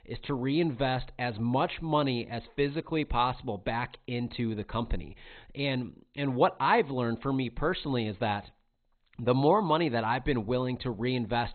is to reinvest as much money as physically possible back into the company and and what i've learned for me personally is that the more money that I've been willing to